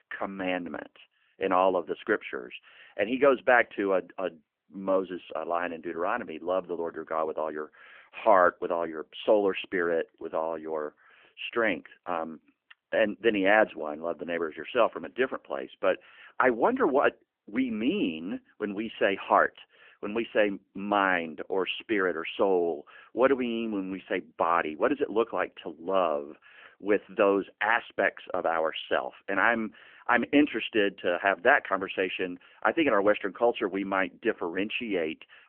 commandment in all of the scriptures?" And he goes back to a a Moses line in Deuteronomy: "Love the Lord your God with all your heart, with all your soul or spirit, with all your strength." Um, and then he adds one, well, love the neighbors yourself, from a different place. But I wonder what we mean when we say heart. When we say mind or spirit or soul, what do we mean when we say body? What does it look like to love with those aspects of ourself? And I'm I'm interested to have that conversation. I think in our Western culture we might differentiate